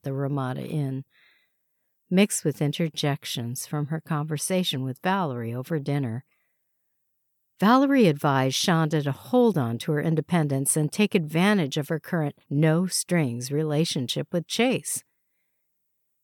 the Ramada Inn, mixed with interjections from her conversation with Valerie over dinner. Valerie advised Shonda to hold on to her independence and take advantage of her current no strings relationship with Chase.